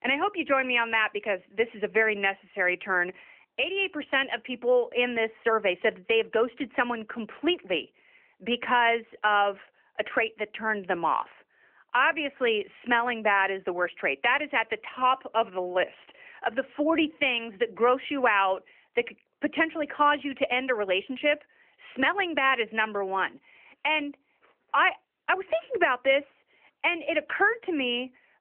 And I hope you join me on that because this is a very necessary turn. 88% of people in this survey said that they have ghosted someone completely because of a trait that turned them off. Obviously, smelling bad is the worst trait. That is at the top of the list of the 40 things that gross you out that could. Potentially cause you to end a relationship, smelling bad is number one. And I I was thinking about this, and it occurred to me